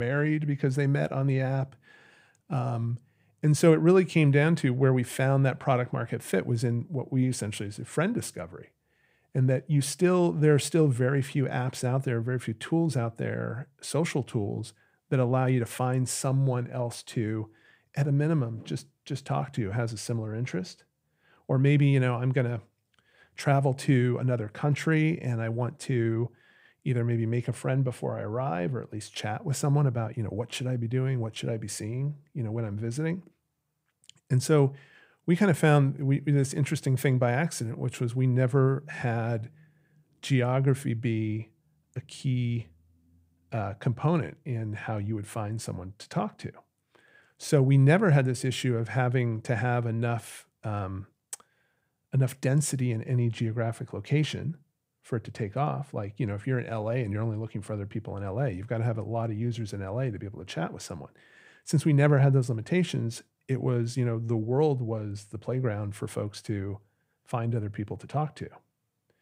because they met on the app um, and so it really came down to where we found that product market fit was in what we essentially is a friend discovery and that you still there are still very few apps out there very few tools out there social tools that allow you to find someone else to at a minimum just just talk to you has a similar interest or maybe you know I'm gonna Travel to another country, and I want to either maybe make a friend before I arrive or at least chat with someone about, you know, what should I be doing? What should I be seeing, you know, when I'm visiting? And so we kind of found we, this interesting thing by accident, which was we never had geography be a key uh, component in how you would find someone to talk to. So we never had this issue of having to have enough. Um, enough density in any geographic location for it to take off like you know if you're in la and you're only looking for other people in la you've got to have a lot of users in la to be able to chat with someone since we never had those limitations it was you know the world was the playground for folks to find other people to talk to